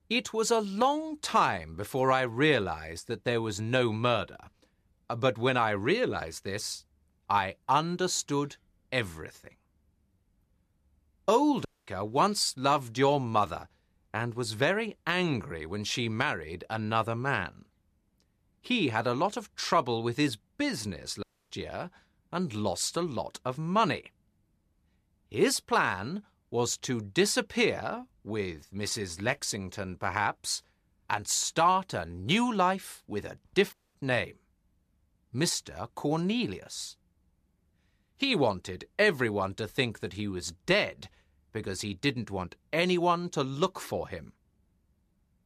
It was a long time before I realized that there was no murder. But when I realized this, I understood everything. Oldacre once loved your mother and was very angry when she married another man. He had a lot of trouble with his business last year and lost a lot of money his plan was to disappear with mrs lexington perhaps and start a new life with a different name mr cornelius he wanted everyone to think that he was dead because he didn't want anyone to look for him